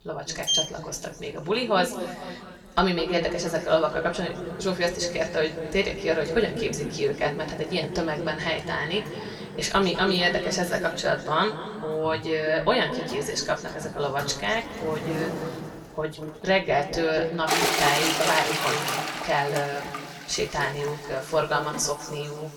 lovacskák csatlakoztak még a bulihoz. Ami még érdekes ezekkel a lovakkal kapcsolatban, Zsófi azt is kérte, hogy térjek ki arra, hogy hogyan képzik ki őket, mert hát egy ilyen tömegben helytállni. És ami, ami, érdekes ezzel kapcsolatban, hogy olyan kiképzést kapnak ezek a lovacskák, hogy, hogy reggeltől napnyugtáig a városban kell sétálniuk, forgalmat szokniuk,